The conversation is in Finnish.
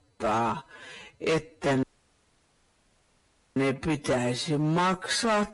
että ne pitäisi maksaa